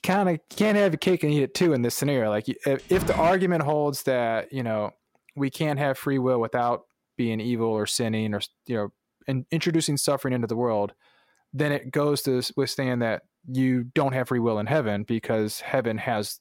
kind of can't have a cake and eat it too in this scenario. Like if the argument holds that, you know, we can't have free will without being evil or sinning or, you know, and in- introducing suffering into the world, then it goes to withstand that you don't have free will in heaven because heaven has